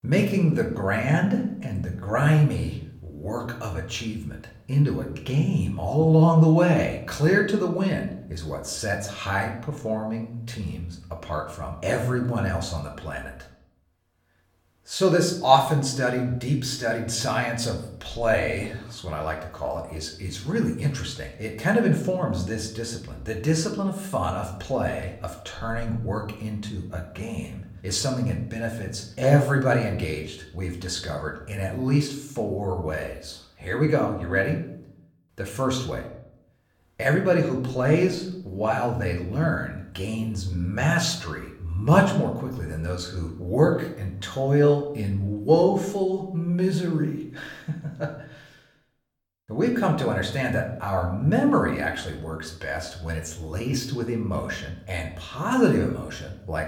making the grand and the grimy work of achievement into a game all along the way clear to the win is what sets high performing teams apart from everyone else on the planet so this often studied deep studied science of play that's what i like to call it is, is really interesting it kind of informs this discipline the discipline of fun of play of turning work into a game is something that benefits everybody engaged we've discovered in at least four ways here we go you ready the first way Everybody who plays while they learn gains mastery much more quickly than those who work and toil in woeful misery. We've come to understand that our memory actually works best when it's laced with emotion, and positive emotion,